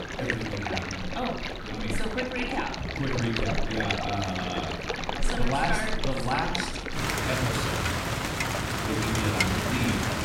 everything okay. happened. Oh, okay. I mean, so quick recap. Quick recap. Yeah. Uh Summer the last starts. the last episode that we did, I believe